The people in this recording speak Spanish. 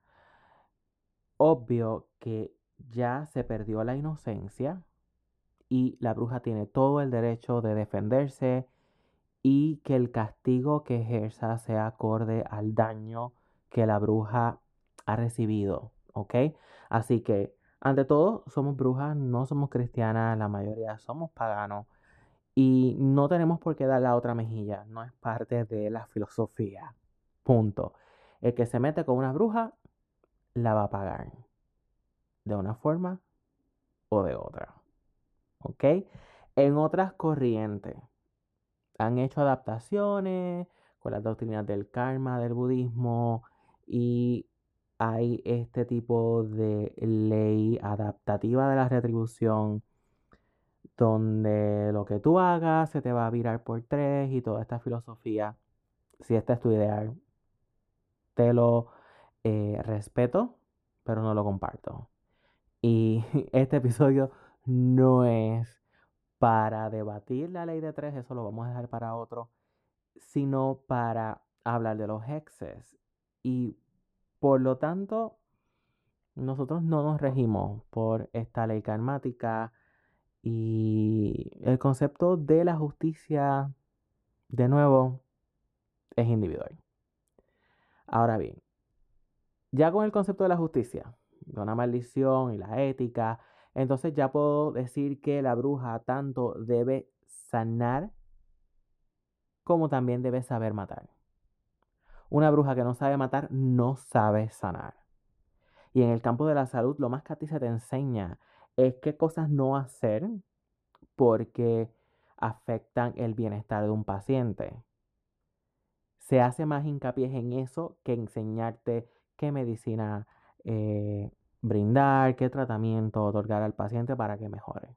obvio que ya se perdió la inocencia, y la bruja tiene todo el derecho de defenderse y que el castigo que ejerza sea acorde al daño que la bruja ha recibido. ¿okay? Así que, ante todo, somos brujas, no somos cristianas, la mayoría somos paganos. Y no tenemos por qué dar la otra mejilla, no es parte de la filosofía. Punto. El que se mete con una bruja, la va a pagar. De una forma o de otra. Okay. En otras corrientes. Han hecho adaptaciones con las doctrinas del karma, del budismo. Y hay este tipo de ley adaptativa de la retribución. Donde lo que tú hagas se te va a virar por tres y toda esta filosofía. Si esta es tu ideal, te lo eh, respeto, pero no lo comparto. Y este episodio no es para debatir la ley de tres, eso lo vamos a dejar para otro, sino para hablar de los hexes. Y por lo tanto, nosotros no nos regimos por esta ley karmática y el concepto de la justicia, de nuevo, es individual. Ahora bien, ya con el concepto de la justicia de una maldición y la ética. Entonces ya puedo decir que la bruja tanto debe sanar como también debe saber matar. Una bruja que no sabe matar no sabe sanar. Y en el campo de la salud, lo más que a ti se te enseña es qué cosas no hacer porque afectan el bienestar de un paciente. Se hace más hincapié en eso que enseñarte qué medicina... Eh, brindar qué tratamiento otorgar al paciente para que mejore,